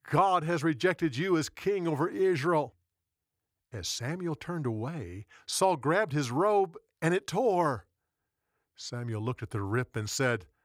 god has rejected you as king over israel. As Samuel turned away, Saul grabbed his robe and it tore. Samuel looked at the rip and said,